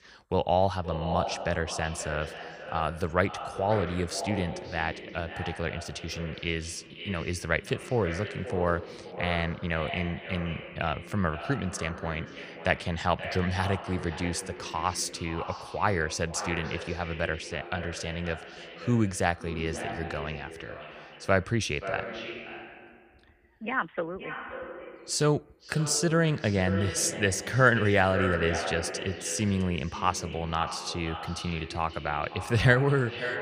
we'll all have a much better sense of uh, the right quality of student that a particular institution is, you know, is the right fit for, is looking for. And, you know, in, in uh, from a recruitment standpoint, that can help dramatically reduce the cost to acquire said student. If you have a better understanding of who exactly it is that you're going after so i appreciate that yeah absolutely so considering again this this current reality that is just it's seemingly impossible not to continue to talk about if there were